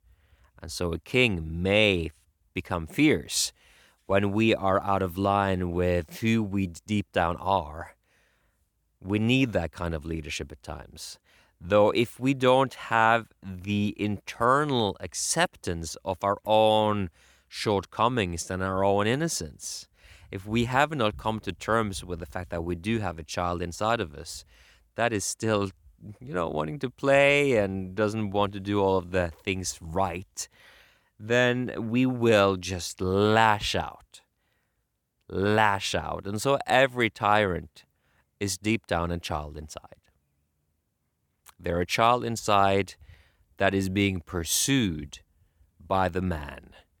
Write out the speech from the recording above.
And so, a king may become fierce when we are out of line with who we deep down are. We need that kind of leadership at times. Though, if we don't have the internal acceptance of our own shortcomings and our own innocence, if we have not come to terms with the fact that we do have a child inside of us, that is still you know, wanting to play and doesn't want to do all of the things right, then we will just lash out. Lash out. And so every tyrant is deep down a child inside. There are a child inside that is being pursued by the man.